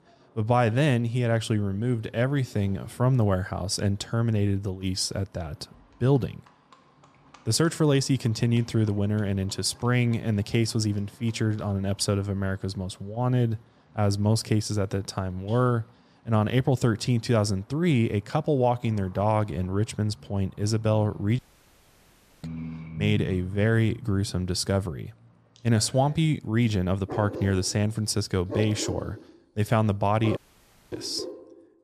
but by then he had actually removed everything from the warehouse and terminated the lease at that building. The search for Lacey continued through the winter and into spring, and the case was even featured on an episode of America's Most Wanted, as most cases at that time were. And on April 13, 2003, a couple walking their dog in Richmond's Point Isabel Regional Made a very gruesome discovery. In a swampy region of the park near the San Francisco Bay shore, they found the body fetus.